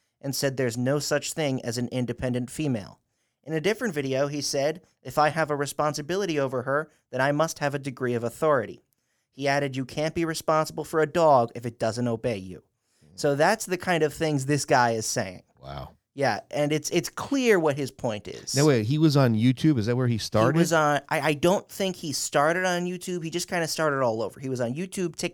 and said there's no such thing as an independent female. In a different video he said, if I have a responsibility over her, then I must have a degree of authority. He added you can't be responsible for a dog if it doesn't obey you. So that's the kind of things this guy is saying. Wow. Yeah, and it's it's clear what his point is. No way, he was on YouTube, is that where he started? He was on I, I don't think he started on YouTube. He just kinda started all over. He was on YouTube,